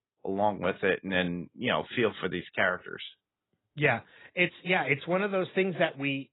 along with it, and then you know feel for these characters yeah it's yeah it's one of those things that we